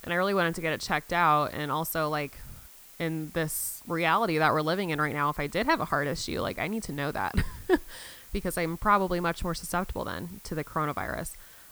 And I really wanted to get it checked out. And also, like, in this reality that we're living in right now, if I did have a heart issue, like I need to know that. because I'm probably much more susceptible then to the coronavirus.